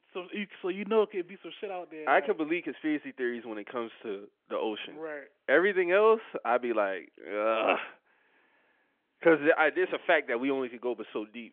So you, so, you know, it could be some shit out there. I now. can believe conspiracy theories when it comes to the ocean. Right. Everything else, I'd be like, ugh. Because there's a fact that we only could go but so